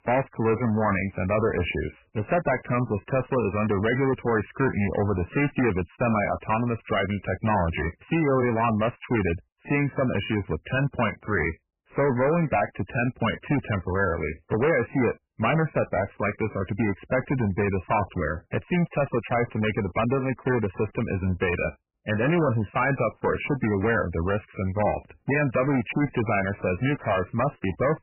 false collision warnings and other issues. The setback comes as Tesla is under regulatory scrutiny over the safety of its semi-autonomous driving technology. CEO Elon Musk tweeted seeing some issues with 10.3 so rolling back to 10.2 temporarily. The way I see it, minor setbacks like this are to be expected in beta software. It seems Tesla tries to make it abundantly clear the system is in beta, and anyone who signs up for it should be aware of the risks involved. BMW Chief Designer says new cars must be both